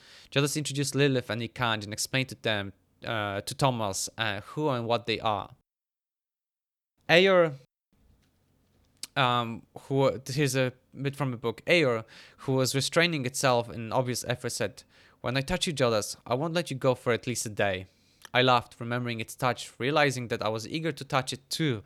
Jodas introduced Lilith and Ikand and explained to them uh, to Thomas uh, who and what they are. Ayer, um who here's a bit from the book. Ayor, who was restraining itself in obvious effort said, "When I touch you, Jodas, I won't let you go for at least a day." I laughed, remembering its touch, realizing that I was eager to touch it too,